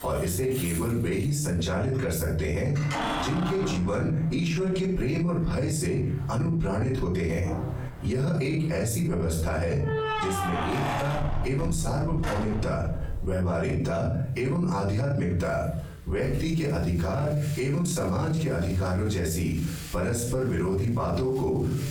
और इसे केवल वे ही संचालित कर सकते हैं जिनके जीवन ईश्वर के प्रेम और भय से अनुप्राणित होते हैं यह एक ऐसी व्यवस्था है जिसमें एकता एवं सार्वभौमिकता व्यवहारिकता एवं आध्यात्मिकता व्यक्ति के अधिकार एवं समाज के अधिकारों जैसी परस्पर विरोधी बातों को